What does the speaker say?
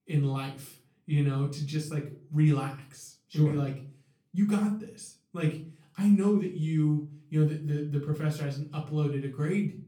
in life. You know, to just like relax sure. and be like, "You got this." Like, I know that you. You know, the, the the professor hasn't uploaded a grade